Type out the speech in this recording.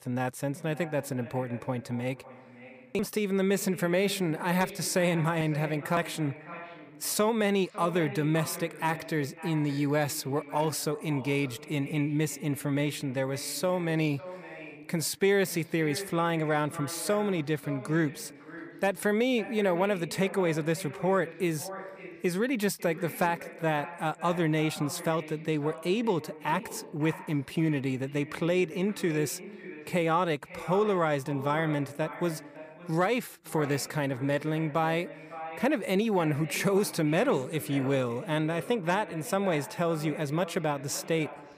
in that sense and i think that's an important point to make. In even the misinformation i have to say in my end having collection so many other domestic actors in the us were also engaged in, in misinformation there was so many conspiracy theories flying around from so many different groups. That for me, you know, one of the takeaways of this report is, is really just like the fact that uh, other nations felt that they were able to act with impunity, that they played into this chaotic, polarized environment that was rife for this kind of meddling by kind of anyone who chose to meddle, if you will. And I think that in some ways tells you as much about the state